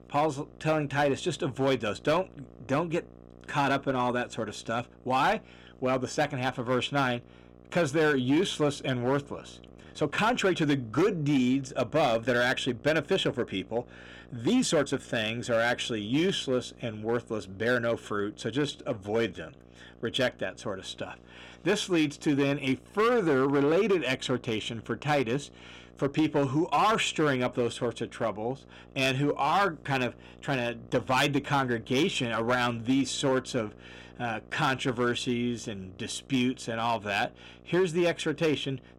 Paul's telling Titus, just avoid those. Don't, don't get Caught up in all that sort of stuff. Why? Well, the second half of verse 9, because they're useless and worthless. So, contrary to the good deeds above that are actually beneficial for people, these sorts of things are actually useless and worthless, bear no fruit. So, just avoid them, reject that sort of stuff. This leads to then a further related exhortation for Titus. For people who are stirring up those sorts of troubles and who are kind of trying to divide the congregation around these sorts of uh, controversies and disputes and all of that, here's the exhortation